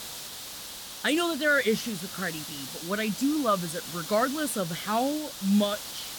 I know that there are issues with Cardi B, but what I do love is that, regardless of how much